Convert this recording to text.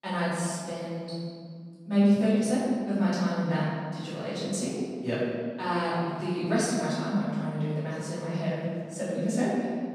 and I'd spend maybe 30% of my time in that digital agency. Yeah. Uh, the rest of my time where I'm trying to do the maths in my head of